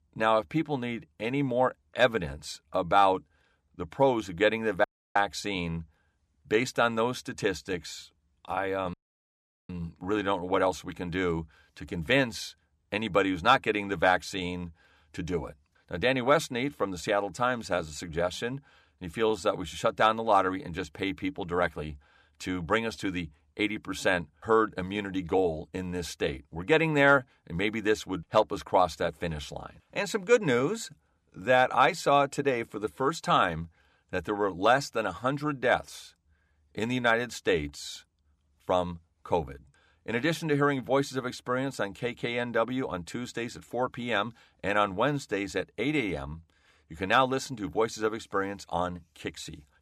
Now, if people need any more evidence about the pros of getting the vaccine based on those statistics, I um, really don't know what else we can do to convince. Anybody who's not getting the vaccine to do it. Now, Danny Westney from the Seattle Times has a suggestion. He feels that we should shut down the lottery and just pay people directly to bring us to the 80% herd immunity goal in this state. We're getting there, and maybe this would help us cross that finish line. And some good news that I saw today for the first time that there were less than 100 deaths in the United States from COVID. In addition to hearing Voices of Experience on KKNW on Tuesdays at 4 p.m. and on Wednesdays at 8 a.m., you can now listen to Voices of Experience on Kixie.